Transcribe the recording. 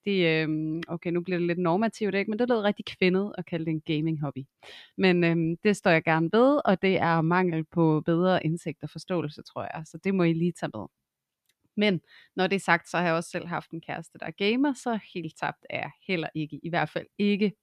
øhm, okay nu bliver det lidt normativt ikke men det lød rigtig kvindet at kalde det en gaming hobby men øhm, det står jeg gerne ved og det er mangel på bedre indsigt og forståelse tror jeg så det må I lige tage med men når det er sagt så har jeg også selv haft en kæreste der er gamer så helt tabt er jeg heller ikke i hvert fald ikke